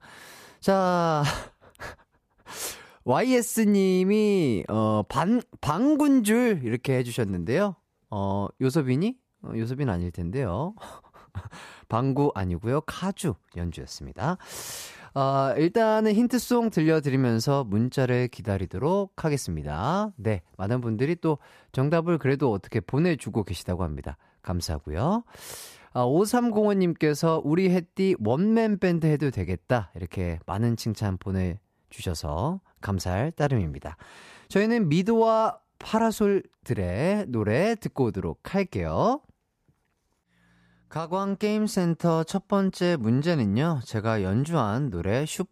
자, YS님이, 어, 방, 방군줄, 이렇게 해 주셨는데요. 어, 요섭이니? 어, 요섭이는 아닐 텐데요. 방구 아니고요가주 연주였습니다. 어, 일단은 힌트송 들려드리면서 문자를 기다리도록 하겠습니다. 네. 많은 분들이 또 정답을 그래도 어떻게 보내주고 계시다고 합니다. 감사하고요 아, 530원님께서 우리 해띠 원맨 밴드 해도 되겠다. 이렇게 많은 칭찬 보내주셔서 감사할 따름입니다. 저희는 미도와 파라솔들의 노래 듣고 오도록 할게요. 가광 게임 센터 첫 번째 문제는요. 제가 연주한 노래